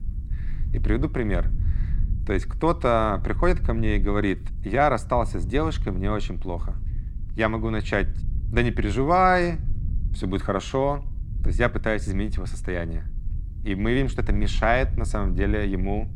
И приведу пример. То есть кто-то приходит ко мне и говорит: я расстался с девушкой, мне очень плохо. Я могу начать: да не переживай, все будет хорошо. То есть я пытаюсь изменить его состояние. И мы видим, что это мешает на самом деле ему